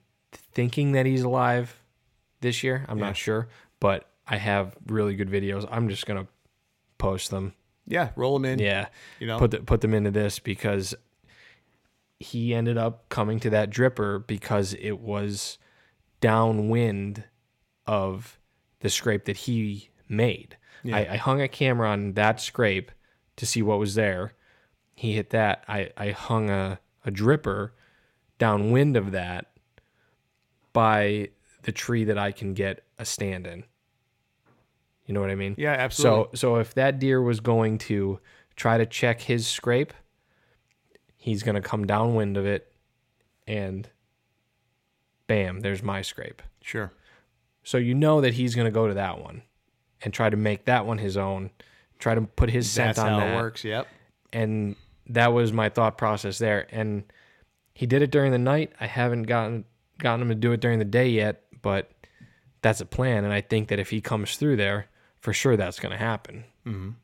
thinking that he's alive this year i'm yeah. not sure but i have really good videos i'm just gonna post them yeah roll them in yeah you know put the, put them into this because he ended up coming to that dripper because it was downwind of the scrape that he made yeah. I, I hung a camera on that scrape to see what was there he hit that i, I hung a, a dripper downwind of that by the tree that I can get a stand in, you know what I mean? Yeah, absolutely. So, so if that deer was going to try to check his scrape, he's going to come downwind of it, and bam, there's my scrape. Sure. So you know that he's going to go to that one and try to make that one his own. Try to put his scent That's on. That's how that. it works. Yep. And that was my thought process there, and he did it during the night. I haven't gotten. Gotten him to do it during the day yet, but that's a plan, and I think that if he comes through there, for sure that's going to happen. Mm-hmm.